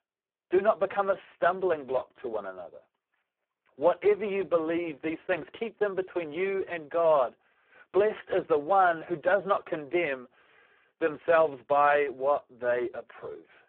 Do not become a stumbling block to one another. Whatever you believe, these things, keep them between you and God. Blessed is the one who does not condemn themselves by what they approve.